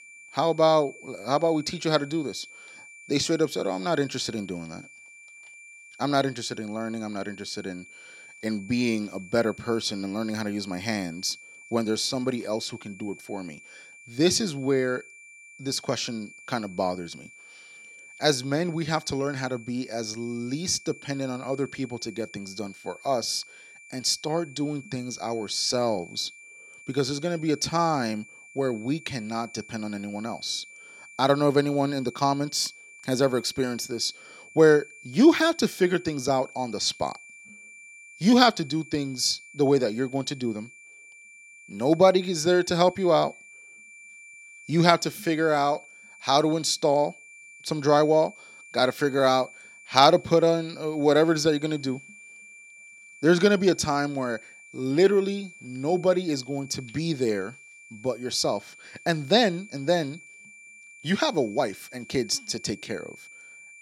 how about how about we teach you how to do this? They straight up said, Oh, I'm not interested in doing that. I'm not interested in learning, I'm not interested in in being a better person and learning how to use my hands when there's somebody else who can do it for me. This is where this question kind of bothers me. As men, we have to learn how to be as least dependent on other people to get things done for us and start doing things ourselves because there's going to be a time where we cannot depend on anyone else. I don't know if anyone in the comments has ever experienced this where you have to figure things out on the spot, you have to do things the way that you're going to do them. Nobody is there to help you out, you have to figure out how to install. Some drywall, got to figure out how to put on whatever it is that you're going to do. There's going to be a time where literally nobody is going to be there but yourself. And then, and then you have a wife and kids to take care of.